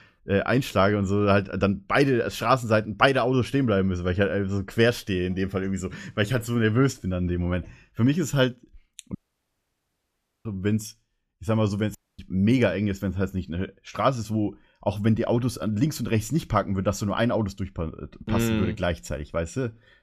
einschlage und so halt dann beide Straßenseiten, beide Autos stehen bleiben müssen, weil ich halt so also quer stehe, in dem Fall irgendwie so. Weil ich halt so nervös bin an dem Moment. Für mich ist es halt, am einfach wenn es, ich sag mal so, wenn es nicht mega eng ist, wenn es halt nicht eine Straße ist, wo auch wenn die Autos links und rechts nicht parken würden, dass so nur ein Auto durchpassen würde mhm. gleichzeitig, weißt du?